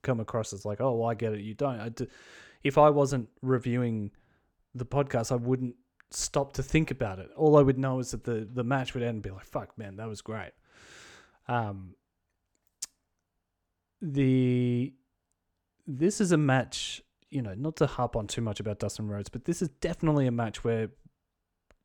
come across as like, oh, well, I get it. You don't. I d- if I wasn't reviewing the podcast, I wouldn't stop to think about it. All I would know is that the the match would end and be like, fuck, man, that was great. Um, the this is a match. You know, not to harp on too much about Dustin Rhodes, but this is definitely a match where